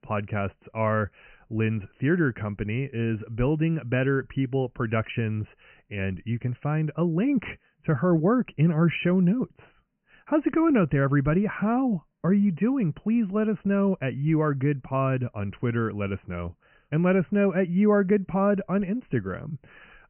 podcasts are. Lynn's theater company is Building Better People Productions. And you can find a link to her work in our show notes. How's it going out there, everybody? How are you doing? Please let us know at You Are Good Pod on Twitter. Let us know. And let us know at You Are Good Pod on Instagram.